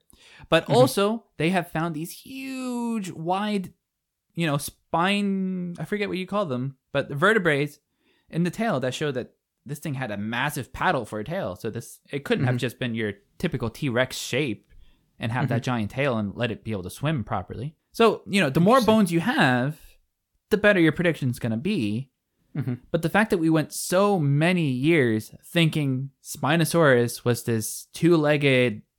But mm-hmm. also, they have found these huge, wide, you know, spine I forget what you call them but the vertebrae in the tail that show that this thing had a massive paddle for a tail. So, this it couldn't mm-hmm. have just been your typical T Rex shape and have mm-hmm. that giant tail and let it be able to swim properly. So, you know, the more bones you have, the better your prediction is going to be. Mm-hmm. But the fact that we went so many years thinking Spinosaurus was this two-legged